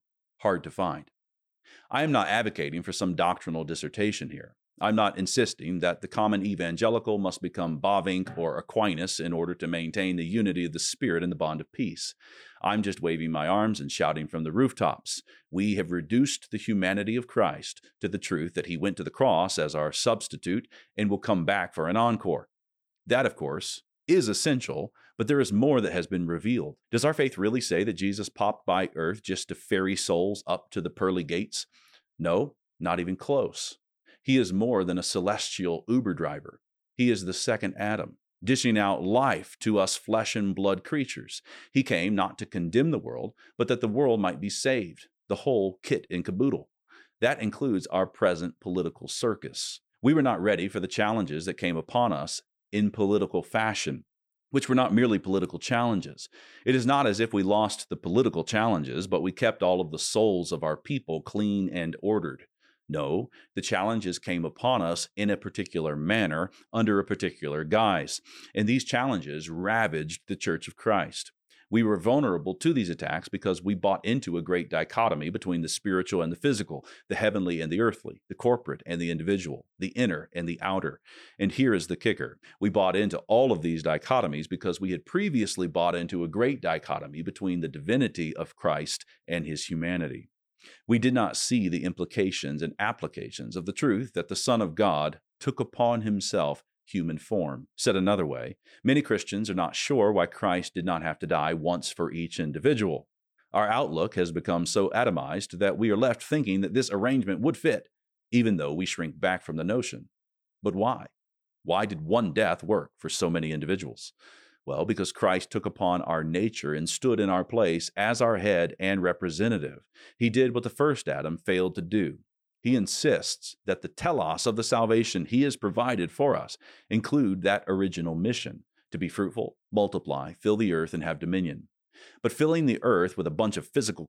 hard to find i am not advocating for some doctrinal dissertation here I'm not insisting that the common evangelical must become Bovink or Aquinas in order to maintain the unity of the Spirit and the bond of peace. I'm just waving my arms and shouting from the rooftops. We have reduced the humanity of Christ to the truth that he went to the cross as our substitute and will come back for an encore. That, of course, is essential, but there is more that has been revealed. Does our faith really say that Jesus popped by earth just to ferry souls up to the pearly gates? No, not even close. He is more than a celestial Uber driver. He is the second Adam, dishing out life to us flesh and blood creatures. He came not to condemn the world, but that the world might be saved, the whole kit and caboodle. That includes our present political circus. We were not ready for the challenges that came upon us in political fashion, which were not merely political challenges. It is not as if we lost the political challenges, but we kept all of the souls of our people clean and ordered. No, the challenges came upon us in a particular manner under a particular guise, and these challenges ravaged the Church of Christ. We were vulnerable to these attacks because we bought into a great dichotomy between the spiritual and the physical, the heavenly and the earthly, the corporate and the individual, the inner and the outer. And here is the kicker we bought into all of these dichotomies because we had previously bought into a great dichotomy between the divinity of Christ and his humanity. We did not see the implications and applications of the truth that the Son of God took upon himself human form. Said another way, many Christians are not sure why Christ did not have to die once for each individual. Our outlook has become so atomized that we are left thinking that this arrangement would fit, even though we shrink back from the notion. But why? Why did one death work for so many individuals? Well, because Christ took upon our nature and stood in our place as our head and representative, he did what the first Adam failed to do. He insists that the telos of the salvation he has provided for us include that original mission to be fruitful, multiply, fill the earth, and have dominion. But filling the earth with a bunch of physical